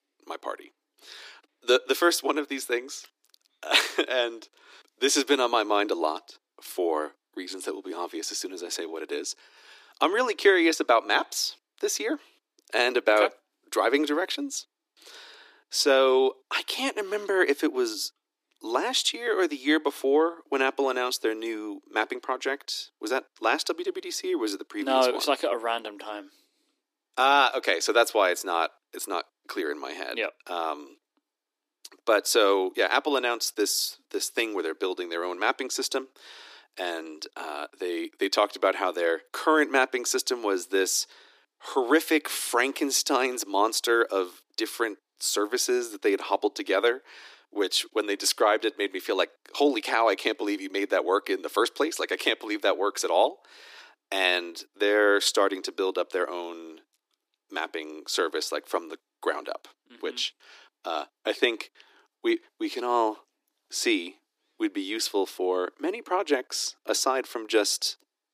my party the the first one of these things and this has been on my mind a lot for reasons that will be obvious as soon as i say what it is i'm really curious about maps this year and about okay. driving directions so i can't remember if it was Last year or the year before, when Apple announced their new mapping project, was that last WWDC or was it the previous? No, it was one? like a random time. Ah, uh, okay, so that's why it's not it's not clear in my head. Yeah. Um. But so yeah, Apple announced this this thing where they're building their own mapping system, and uh, they they talked about how their current mapping system was this horrific Frankenstein's monster of different services that they had hobbled together which when they described it made me feel like holy cow i can't believe you made that work in the first place like i can't believe that works at all and they're starting to build up their own mapping service like from the ground up mm-hmm. which uh, i think we, we can all see would be useful for many projects aside from just